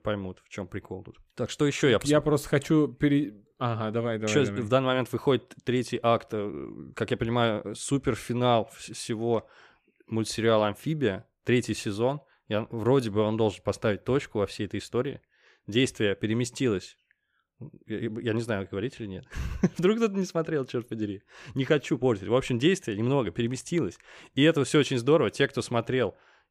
поймут, в чем прикол тут. Так что еще я... Пос... Я просто хочу пере... Ага, давай, давай, давай. В данный момент выходит третий акт, как я понимаю, суперфинал всего мультсериала Амфибия, третий сезон. Я, вроде бы он должен поставить точку во всей этой истории. Действие переместилось. Я, я не знаю, говорить или нет. Вдруг кто-то не смотрел, черт подери. Не хочу портить. В общем, действие немного переместилось. И это все очень здорово. Те, кто смотрел,